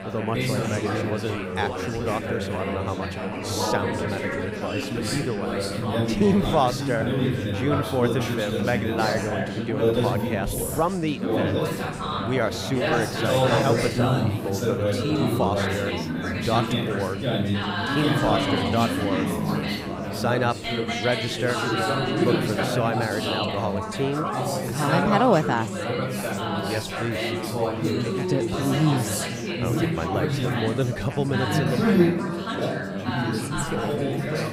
Although, much like Megan, she wasn't an actual doctor. So I don't know how much of it was sound medical advice. But either way, Team Foster, June 4th and 5th. Megan and I are going to be doing a podcast from the event. We are super excited. Help us out, people. Go to teamfoster.org. Teamfoster.org. Sign up, register, look for the So I Married an Alcoholic Team. Come and pedal with us. Yes, please. Yes, yeah, please. I don't think my legs have more than a couple minutes in them. Oh my god. This is gonna be